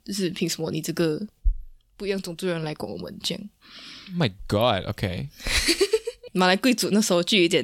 是凭什么你这个不一样种族的人来管我们？这样、oh、？My God，OK、okay. 。马来贵族那时候就有